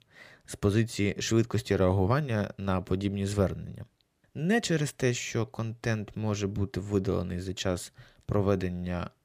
з позиції швидкості реагування на подібні звернення. Не через те, що контент може бути видалений за час проведення